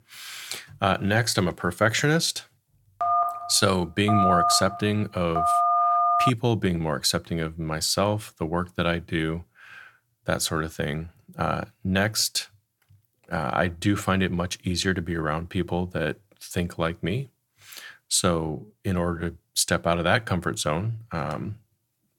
Uh, Next, I'm a perfectionist. So, being more accepting of people, being more accepting of myself, the work that I do, that sort of thing. Uh, Next, uh, I do find it much easier to be around people that think like me. So, in order to step out of that comfort zone,